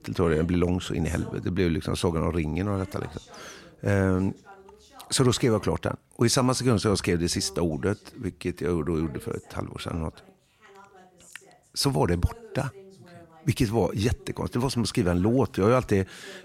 Det jag. Jag blir långt så in i helvete. Det blev liksom Sagan om och ringen och detta. Liksom. Så då skrev jag klart den. Och I samma sekund som jag skrev det sista ordet, vilket jag då gjorde för ett halvår sedan, så var det borta. Vilket var jättekonstigt. Det var som att skriva en låt. Jag har, alltid, jag